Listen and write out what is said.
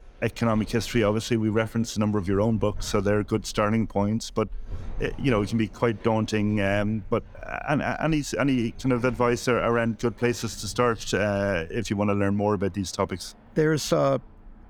economic history obviously we reference a number of your own books so they're good starting points but it, you know it can be quite daunting um, but any any kind of advice around good places to start uh, if you want to learn more about these topics. There's a,